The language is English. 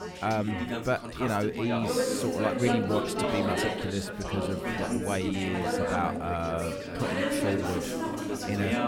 um but you know he's sort of like really wants to be meticulous because of like, the way he is about uh putting it forward in a